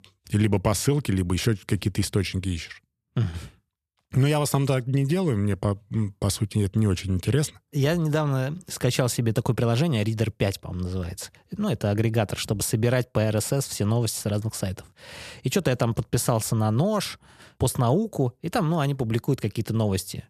либо по ссылке, либо еще какие-то источники ищешь. Но я в основном так не делаю. Мне, по, по сути, это не очень интересно. Я недавно скачал себе такое приложение, Reader 5, по-моему, называется. Ну, это агрегатор, чтобы собирать по РСС все новости с разных сайтов. И что-то я там подписался на НОЖ, постнауку, и там, ну, они публикуют какие-то новости.